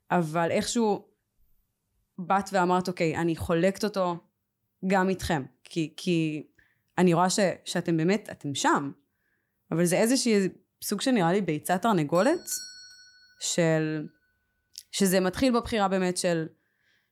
אבל איכשהו באת ואמרת אוקיי אני חולקת אותו גם איתכם כי, כי אני רואה ש, שאתם באמת אתם שם אבל זה איזה סוג שנראה לי ביצת תרנגולת של שזה מתחיל בבחירה באמת של